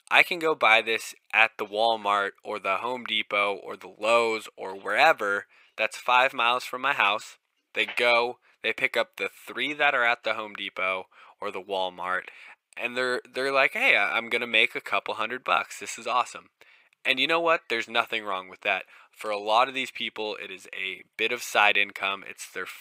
I can go buy this at the Walmart or the Home Depot or the Lowe's or wherever that's five miles from my house they go they pick up the three that are at the Home Depot or the Walmart and they're they're like hey I'm gonna make a couple hundred bucks this is awesome and you know what there's nothing wrong with that for a lot of these people it is a bit of side income it's their